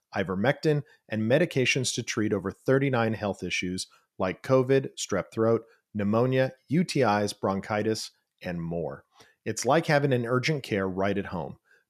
ivermectin, and medications to treat over 39 health issues like COVID, strep throat, pneumonia, UTIs, bronchitis, and more. It's like having an urgent care right at home.